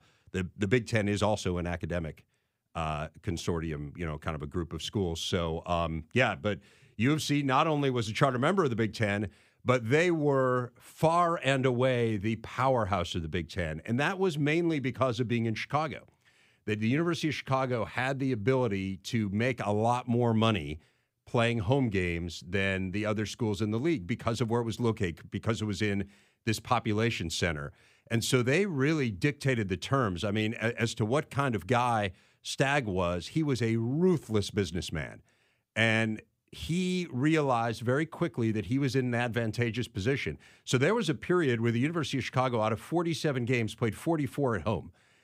the big ten is also an academic uh, consortium you know kind of a group of schools so um, yeah but u of c not only was a charter member of the big ten but they were far and away the powerhouse of the Big Ten. And that was mainly because of being in Chicago. The University of Chicago had the ability to make a lot more money playing home games than the other schools in the league because of where it was located, because it was in this population center. And so they really dictated the terms. I mean, as to what kind of guy Stagg was, he was a ruthless businessman. And he realized very quickly that he was in an advantageous position. So, there was a period where the University of Chicago, out of 47 games, played 44 at home.